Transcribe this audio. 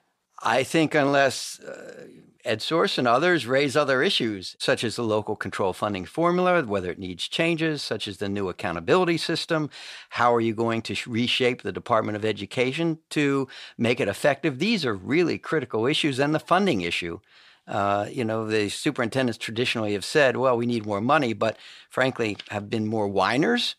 I think, unless uh, EdSource and others raise other issues, such as the local control funding formula, whether it needs changes, such as the new accountability system, how are you going to reshape the Department of Education to make it effective? These are really critical issues, and the funding issue. Uh, you know, the superintendents traditionally have said, well, we need more money, but frankly, have been more whiners